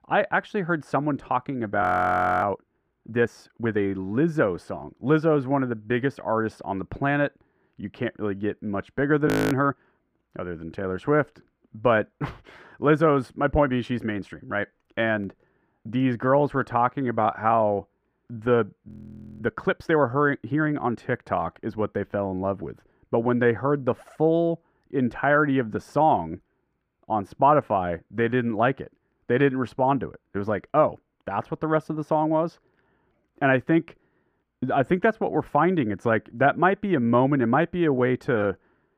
i actually heard someone talking about this with a lizzo song lizzo is one of the biggest artists on the planet you can't really get much bigger than her other than taylor swift but lizzo's my point being she's mainstream right and these girls were talking about how the, the clips they were hearing on TikTok is what they fell in love with. But when they heard the full entirety of the song on Spotify, they didn't like it. They didn't respond to it. It was like, oh, that's what the rest of the song was. And I think I think that's what we're finding. It's like that might be a moment. It might be a way to